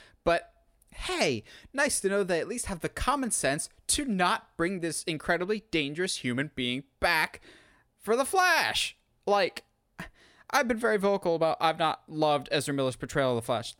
But hey, nice to know they at least have the common sense to not bring this incredibly dangerous human being back for the flash. Like,. I've been very vocal about I've not loved Ezra Miller's portrayal of the Flash.